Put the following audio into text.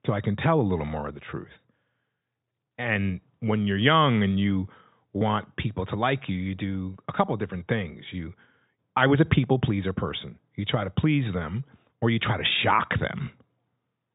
so i can tell a little more of the truth and when you're young and you want people to like you you do a couple of different things you i was a people pleaser person you try to please them or you try to shock them